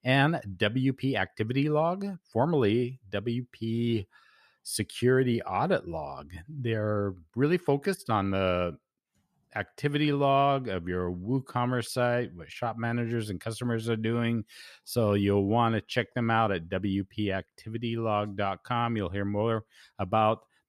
and WP Activity Log, formerly WP Security Audit Log. They're really focused on the activity log of your woocommerce site what shop managers and customers are doing so you'll want to check them out at wpactivitylog.com you'll hear more about